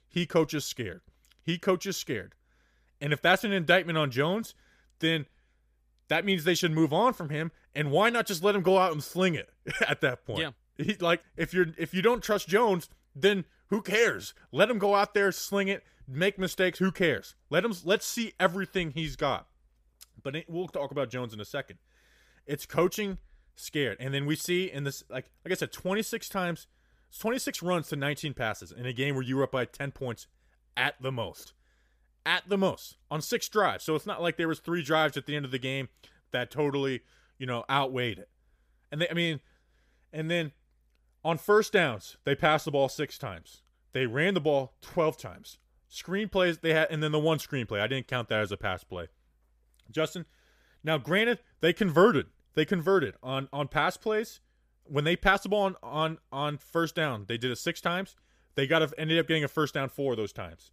he coaches scared he coaches scared and if that's an indictment on jones then that means they should move on from him and why not just let him go out and sling it at that point yeah. he like if you're if you don't trust jones then who cares let him go out there sling it make mistakes who cares let him let's see everything he's got but it, we'll talk about jones in a second it's coaching scared and then we see in this like, like i said, 26 times it's 26 runs to 19 passes in a game where you were up by 10 points at the most at the most on six drives so it's not like there was three drives at the end of the game that totally you know outweighed it and they, I mean and then on first downs they passed the ball six times they ran the ball 12 times screen plays they had and then the one screen play I didn't count that as a pass play Justin now granted they converted they converted on on pass plays when they passed the ball on, on, on first down they did it six times they got to up getting a first down four of those times